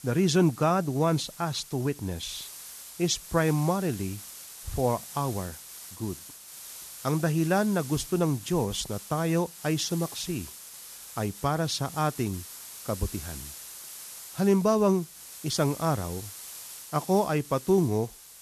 The reason God wants us to witness is primarily for our good. Ang dahilan na gusto ng Diyos na tayo ay sumaksi ay para sa ating kabutihan. Halimbawang isang araw, ako ay patungo